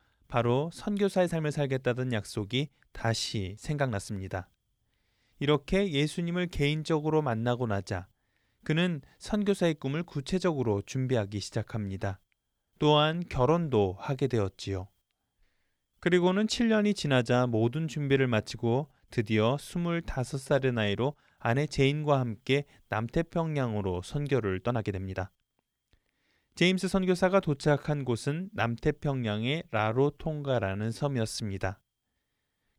바로 선교사의 삶을 살겠다던 약속이 다시 생각났습니다. 이렇게 예수님을 개인적으로 만나고 나자 그는 선교사의 꿈을 구체적으로 준비하기 시작합니다. 또한 결혼도 하게 되었지요. 그리고는 7년이 지나자 모든 준비를 마치고 드디어 25살의 나이로 아내 제인과 함께 남태평양으로 선교를 떠나게 됩니다. 제임스 선교사가 도착한 곳은 남태평양의 라로 통가라는 섬이었습니다.